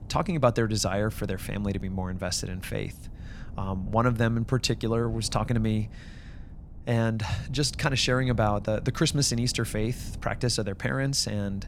talking about their desire for their family to be more invested in faith. Um, one of them in particular was talking to me and just kind of sharing about the, the Christmas and Easter faith the practice of their parents and